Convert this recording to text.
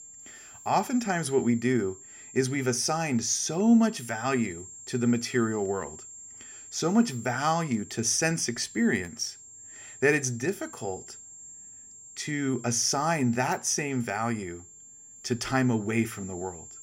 Oftentimes, what we do is we've assigned so much value to the material world, so much value to sense experience, that it's difficult to assign that same value to time away from the world,